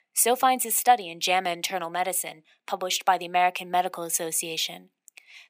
so finds his study in JAMA Internal Medicine published by the American Medical Association